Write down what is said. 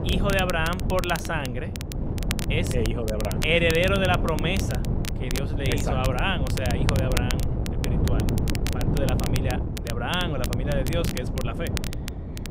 hijo de Abraham por la sangre es e hijo de Abraham. heredero de la promesa que Dios le Exacto. hizo a Abraham, o sea, hijo de Abraham espiritual, parte de la familia de Abraham o la familia de Dios que es por la fe.